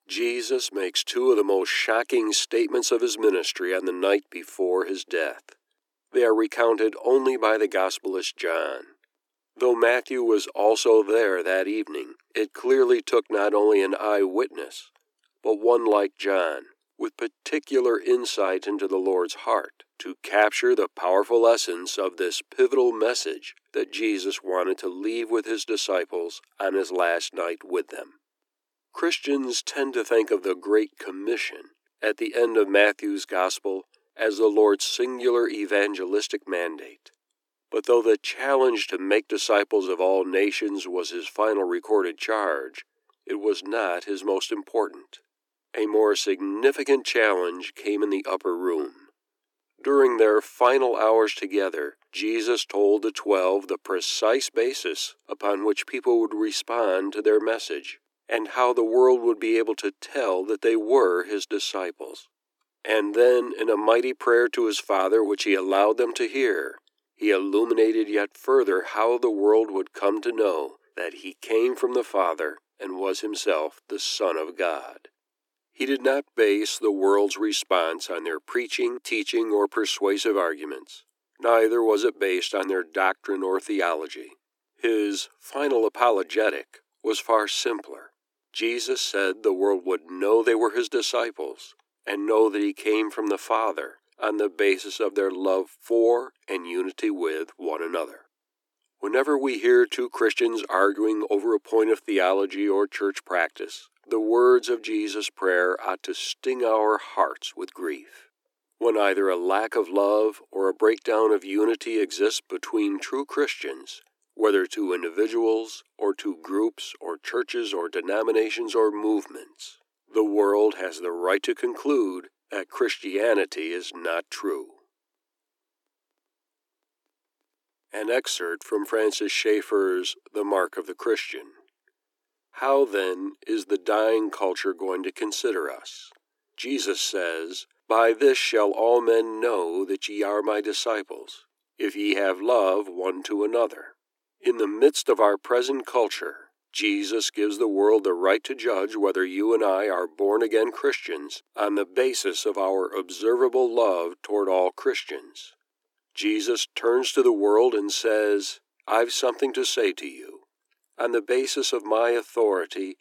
Jesus makes two of the most shocking statements of his ministry on the night before his death. They are recounted only by the gospelist John. Though Matthew was also there that evening, it clearly took not only an eye witness, but one like John with particular insight into the Lord's heart, to capture the powerful essence of this pivotal message that Jesus wanted to leave with his disciples on his last night with them. Christians tend to think of the Great Commission at the end of Matthew's Gospel as the Lord's singular evangelistic mandate. But though the challenge to make disciples of all nations was his final recorded charge, it was not his most important. A more significant challenge came in the upper room. During their final hours together, Jesus told the twelve the precise basis upon which people would respond to their message, and how the world would be able to tell that they were His disciples. And then, in a mighty prayer to His Father which He allowed them to hear, He illuminated yet further how the world would come to know that He came from the Father and was Himself the Son of God. He did not base the world's response on their preaching, teaching, or persuasive arguments. Neither was it based on their doctrine or theology. His final apologetic was far simpler Jesus said the world would know they were his disciples and know that he came from the Father on the basis of their love for and unity with one another. Whenever we hear two Christians arguing over a point of theology or church practice, the words of Jesus' prayer ought to sting our hearts with grief. When either a lack of love or a breakdown of unity exists between true Christians, whether to individuals or to groups or churches or denominations or movements, the world has the right to conclude that Christianity is not true. An excerpt from Francis Schaeffer's The Mark of the Christian. How, then, is the dying culture going to consider us? Jesus says, By this shall all men know that ye are my disciples, if ye have love one to another. In the midst of our present culture, Jesus gives the world the right to judge whether you and I are born-again Christians on the basis of our observable love toward all Christians. Jesus turns to the world and says, I've something to say to you. On the basis of my authority,